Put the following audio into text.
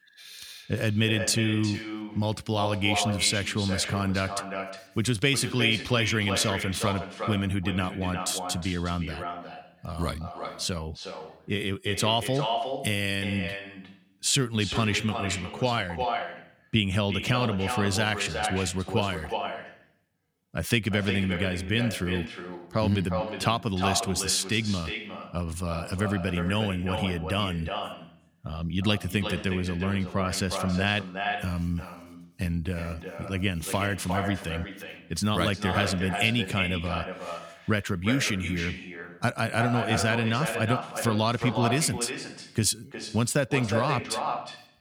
admitted to multiple allegations of sexual misconduct, which was basically pleasuring himself in front of women who did not want to be around that. Um, right. So, it, it's awful, and. Certainly, punishment was required. Being held accountable for his actions was required. I think of everything the guy's been through. Probably mm-hmm. the top of the list was the stigma of uh, of everybody knowing what he had done. Um, you'd like to think that there was a learning process from that, um, and uh, again, fired from everything. It's not right. like there hasn't been any kind of a retribution here. I, I I don't know. Is that enough? I don't. For a lot of people, it isn't because. Once that thing dropped,